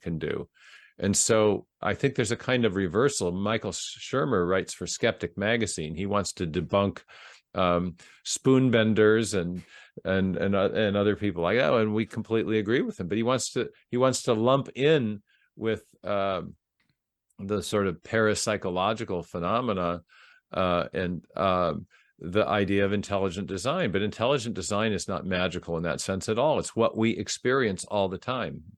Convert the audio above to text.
can do. And so I think there's a kind of reversal. Michael Shermer writes for Skeptic magazine. He wants to debunk um spoon and and and uh, and other people like that and we completely agree with him. But he wants to he wants to lump in with uh, the sort of parapsychological phenomena uh and um uh, the idea of intelligent design, but intelligent design is not magical in that sense at all. It's what we experience all the time.